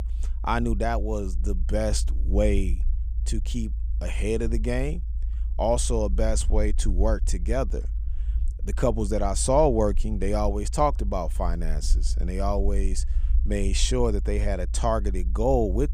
i knew that was the best way to keep ahead of the game also a best way to work together the couples that i saw working they always talked about finances and they always made sure that they had a targeted goal with